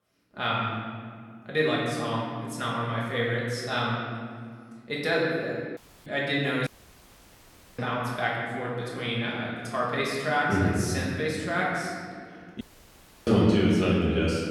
um, I did like the song. It's not one of my favorites. Um, it does. Uh, I did notice bounce back and forth between uh guitar based tracks mm-hmm. and synth based tracks. one too, it's not even just